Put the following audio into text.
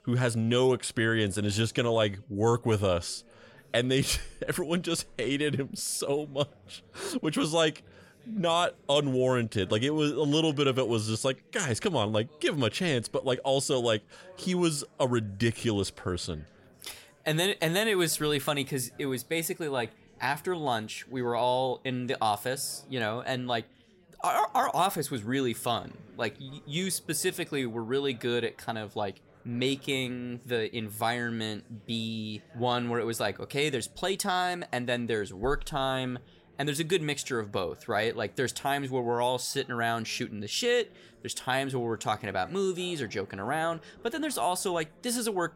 who has no experience and is just going to like work with us and they everyone just hated him so much which was like not unwarranted. Like, it was a little bit of it was just like, guys, come on, like, give him a chance. But, like, also, like, he was a ridiculous person. And then, and then it was really funny because it was basically like after lunch, we were all in the office, you know, and like our, our office was really fun. Like, you specifically were really good at kind of like making the environment be one where it was like, okay, there's playtime and then there's work time. And there's a good mixture of both, right? Like, there's times where we're all sitting around shooting the shit. There's times where we're talking about movies or joking around. But then there's also like, this is a